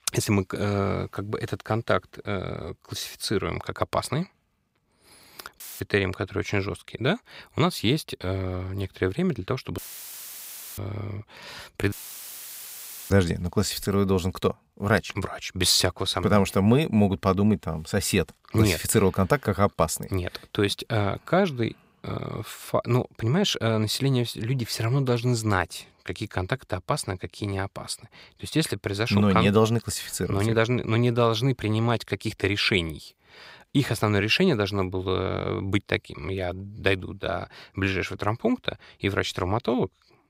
если мы как бы этот контакт классифицируем как опасный критериям, которые очень жесткие, да, у нас есть некоторое время для того, чтобы предотвратить Подожди, но классифицировать должен кто? Врач. Врач. Без всякого сомнения. Потому что мы могут подумать, там, сосед классифицировал Нет. контакт как опасный. Нет. То есть каждый, ну, понимаешь, население, люди все равно должны знать какие контакты опасны, а какие не опасны. То есть если произошел Но контакт, не должны классифицировать. Но не должны, но не должны принимать каких-то решений. Их основное решение должно было быть таким. Я дойду до ближайшего травмпункта, и врач-травматолог э,